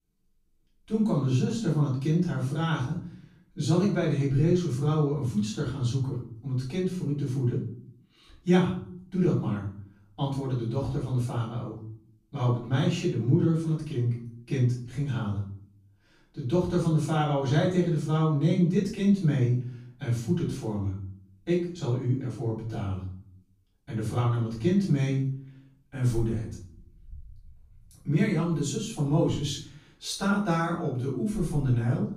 Toen kwam de zuster van het kind haar vragen: Zal ik bij de Hebreeuwse vrouwen een voedster gaan zoeken om het kind voor u te voeden? Ja, doe dat maar, antwoordde de dochter van de farao. Waarop het meisje de moeder van het kind ging halen. De dochter van de farao zei tegen de vrouw: Neem dit kind mee en voed het voor me, ik zal u ervoor betalen. En de vrouw nam het kind mee en voedde het. Mirjam, de zus van Mozes, staat daar op de oever van de Nijl,